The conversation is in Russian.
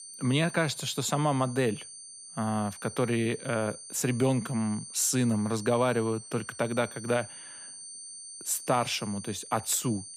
мне кажется, что сама модель, в которой с ребенком, с сыном разговаривают только тогда, когда старшему, то есть отцу,